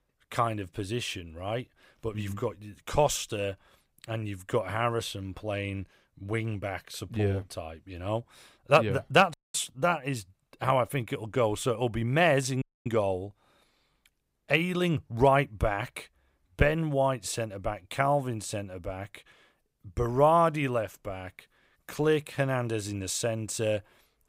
kind of position, right? But mm-hmm. you've got Costa, and you've got Harrison playing wing back support yeah. type. You know, that yeah. th- that's that is how I think it'll go. So it'll be Mez in goal, Ailing right back. Ben White, centre back, Calvin, centre back, Berardi, left back, Click Hernandez in the centre,